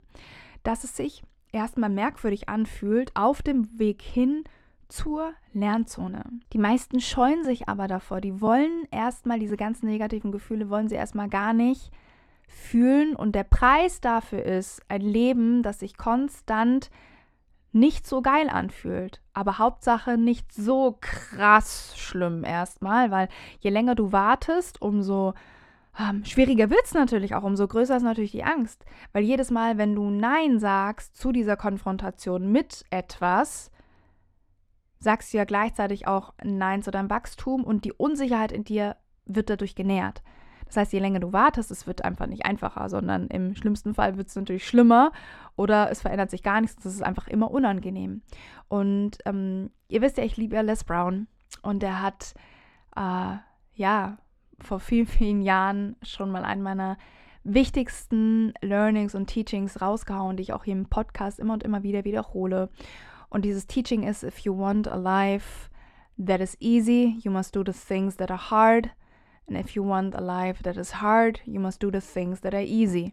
dass es sich erstmal merkwürdig anfühlt auf dem Weg hin zur Lernzone. Die meisten scheuen sich aber davor. Die wollen erstmal diese ganzen negativen Gefühle, wollen sie erstmal gar nicht fühlen. Und der Preis dafür ist ein Leben, das sich konstant nicht so geil anfühlt. Aber Hauptsache nicht so krass schlimm erstmal, weil je länger du wartest, umso Schwieriger wird es natürlich auch, umso größer ist natürlich die Angst. Weil jedes Mal, wenn du Nein sagst zu dieser Konfrontation mit etwas, sagst du ja gleichzeitig auch Nein zu deinem Wachstum und die Unsicherheit in dir wird dadurch genährt. Das heißt, je länger du wartest, es wird einfach nicht einfacher, sondern im schlimmsten Fall wird es natürlich schlimmer oder es verändert sich gar nichts, es ist einfach immer unangenehm. Und ähm, ihr wisst ja, ich liebe ja Les Brown und er hat, äh, ja. Vor vielen, vielen Jahren schon mal einen meiner wichtigsten Learnings und Teachings rausgehauen, die ich auch hier im Podcast immer und immer wieder wiederhole. Und dieses Teaching ist: If you want a life that is easy, you must do the things that are hard. And if you want a life that is hard, you must do the things that are easy.